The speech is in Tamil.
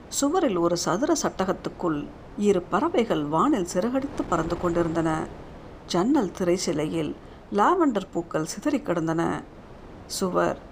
சுவரில் ஒரு சதுர சட்டகத்துக்குள் இரு பறவைகள் வானில் சிறகடித்து பறந்து கொண்டிருந்தன ஜன்னல் திரை சிலையில் லாவண்டர் பூக்கள் சிதறிக் கிடந்தன சுவர்